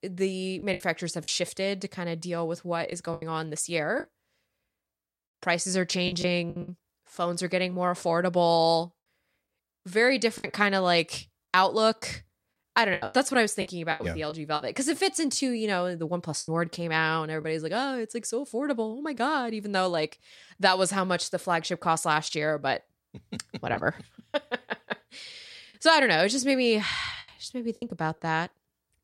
the manufacturers have shifted to kind of deal with what is going on this year. Prices are changing, phones are getting more affordable. Very different kind of like outlook. I don't know. That's what I was thinking about with yeah. the LG Velvet because it fits into, you know, the OnePlus Nord came out and everybody's like, "Oh, it's like so affordable!" Oh my god! Even though like that was how much the flagship cost last year, but whatever. so I don't know. It just made me, just made me think about that.